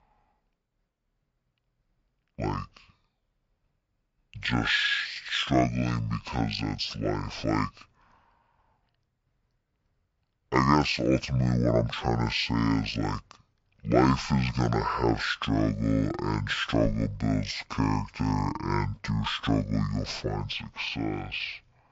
like just struggling because that's life. Like, I guess ultimately what I'm trying to say is like, life is gonna have struggle and struggle builds character and through struggle you'll find success.